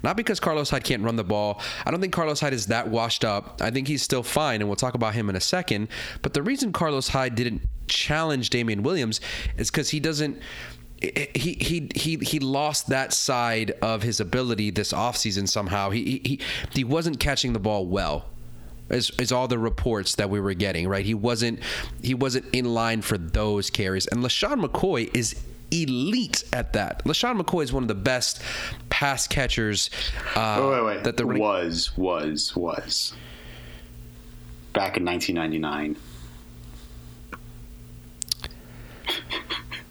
Not because Carlos Hyde can't run the ball. I don't think Carlos Hyde is that washed up. I think he's still fine, and we'll talk about him in a second. But the reason Carlos Hyde didn't challenge Damian Williams. It's because he doesn't. He he, he he lost that side of his ability this off season somehow. He he he wasn't catching the ball well, as as all the reports that we were getting. Right, he wasn't he wasn't in line for those carries. And Lashawn McCoy is elite at that. Lashawn McCoy is one of the best pass catchers. uh wait. wait, wait. That the ring- was was was back in nineteen ninety nine.